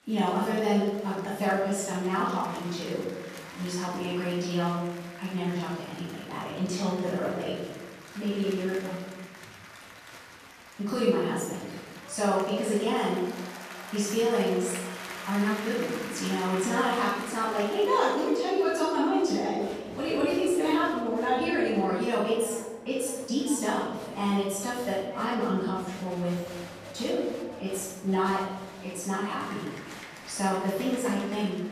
you know other than a, a therapist I'm now talking to who's helped me a great deal I've never talked to anybody about it until literally maybe a year ago including my husband so because again these feelings are not good ones you know it's not a hap it's not like hey Doug let me tell you what's on my mind today what do you, what do you think is going to happen when we're not here anymore you know it's it's deep stuff and it's stuff that i'm uncomfortable with too it's not it's not happy so the things i think